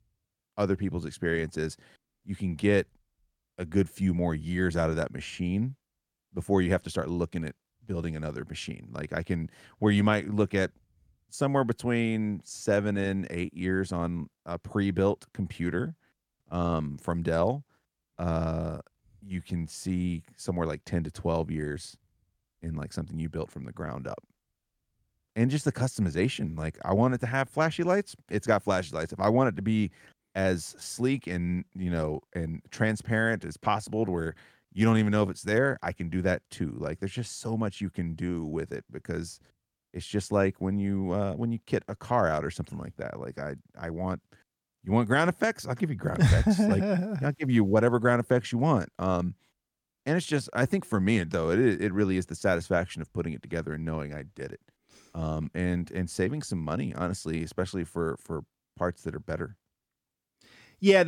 other people's experiences you can get a good few more years out of that machine before you have to start looking at building another machine like i can where you might look at somewhere between seven and eight years on a pre-built computer um, from dell uh, you can see somewhere like 10 to 12 years in like something you built from the ground up and just the customization like i want it to have flashy lights it's got flashy lights if i want it to be as sleek and you know and transparent as possible to where you don't even know if it's there i can do that too like there's just so much you can do with it because it's just like when you uh when you kit a car out or something like that like i i want you want ground effects i'll give you ground effects like i'll give you whatever ground effects you want um and it's just i think for me though it, it really is the satisfaction of putting it together and knowing i did it um and and saving some money honestly especially for for parts that are better yeah